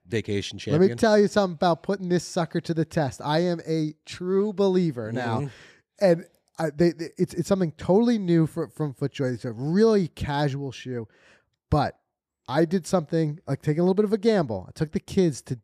vacation champion? Let me tell you something about putting this sucker to the test. I am a true believer now. Mm-hmm. And uh, they, they, it's it's something totally new for, from FootJoy. It's a really casual shoe, but I did something like taking a little bit of a gamble. I took the kids to